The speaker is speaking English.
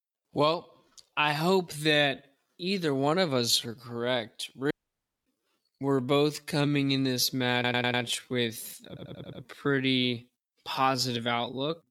Well, I hope that either one of us are correct. Really, we're both coming in this match with a pretty positive outlook.